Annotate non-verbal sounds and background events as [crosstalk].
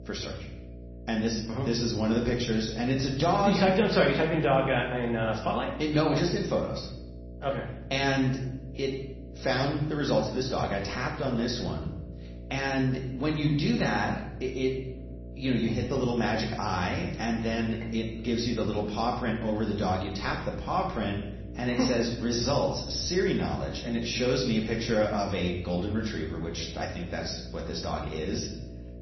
for search. And this uh-huh. this is one of the pictures, and it's a dog. You type, I'm sorry, you typed in dog in uh, Spotlight? It, no, just in Photos. Okay. And it found the results of this dog. I tapped on this one, and when you do that, it, it you know you hit the little magic eye, and then it gives you the little paw print over the dog. You tap the paw print, and it says [laughs] results Siri knowledge, and it shows me a picture of a golden retriever, which I think that's what this dog is.